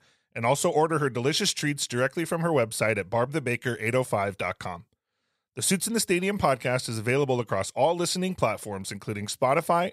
and also order her delicious treats directly from her website at barbthebaker805.com. The Suits in the Stadium podcast is available across all listening platforms including Spotify,